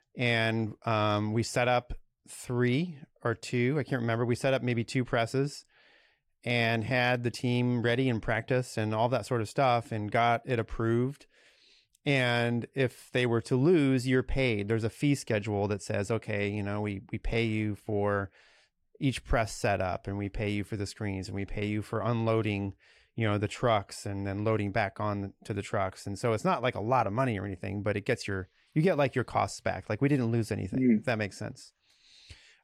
and um, we set up three or two—I can't remember—we set up maybe two presses, and had the team ready and practice and all that sort of stuff, and got it approved. And if they were to lose, you're paid. There's a fee schedule that says, okay, you know, we we pay you for each press setup and we pay you for the screens, and we pay you for unloading you know the trucks and then loading back on to the trucks and so it's not like a lot of money or anything but it gets your you get like your costs back like we didn't lose anything mm-hmm. If that makes sense